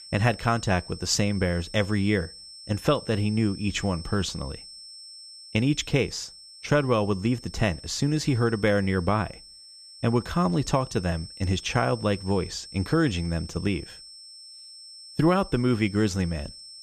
and had contact with the same bears every year and felt that he knew each one personally. In each case, Treadwell would leave the tent as soon as he heard a bear nearby and would calmly talk to them in his childlike voice, encouraging them to leave. Throughout the movie Grizzly Man,